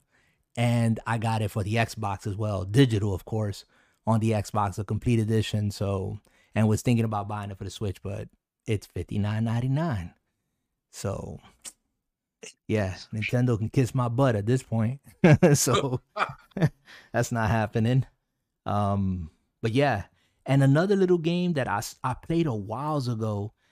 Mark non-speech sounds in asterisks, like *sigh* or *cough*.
and I got it for the Xbox as well. Digital, of course, on the Xbox, a complete edition. So,. And was thinking about buying it for the Switch, but it's $59.99. So, yes, yeah, Nintendo can kiss my butt at this point. *laughs* so, *laughs* that's not happening. Um, But, yeah. And another little game that I, I played a while ago,